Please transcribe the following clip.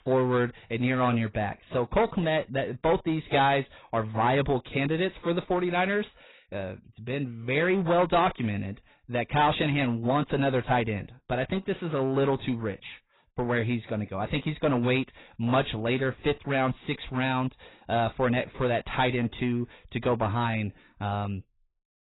forward and you're on your back so Cole Komet that both these guys are viable candidates for the 49ers uh, it's been very well documented that Kyle Shanahan wants another tight end but I think this is a little too rich for where he's going to go. I think he's going to wait much later, fifth round, sixth round, uh, for a net, for that tight end to to go behind um,